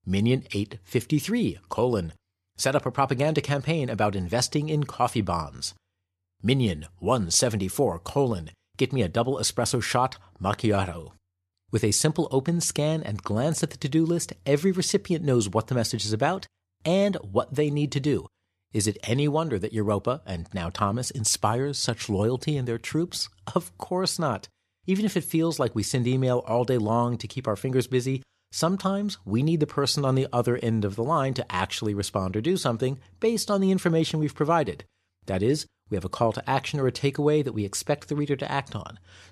Minion 853, colon. Set up a propaganda campaign about investing in coffee bonds. Minion 174, colon. Get me a double espresso shot macchiato. With a simple open scan and glance at the to do list, every recipient knows what the message is about and what they need to do. Is it any wonder that Europa, and now Thomas, inspires such loyalty in their troops? Of course not. Even if it feels like we send email all day long to keep our fingers busy, sometimes we need the person on the other end of the line to actually respond or do something based on the information we've provided. That is, we have a call to action or a takeaway that we expect the reader to act on.